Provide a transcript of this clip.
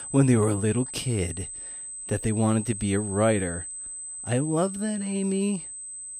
when they were a little kid, that they wanted to be a writer. I love that Amy.